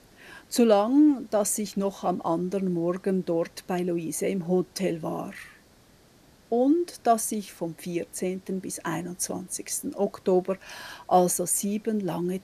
Zu lang, dass ich noch am anderen Morgen dort bei Luise im Hotel war. Und dass ich vom 14. bis 21. Oktober also sieben lange